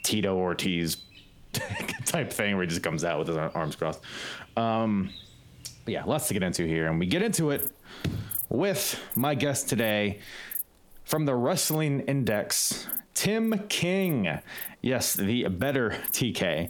Tito Ortiz type thing where he just comes out with his arms crossed. Um, but yeah, lots to get into here, and we get into it with my guest today from the Wrestling Index, Tim King. Yes, the better TK uh,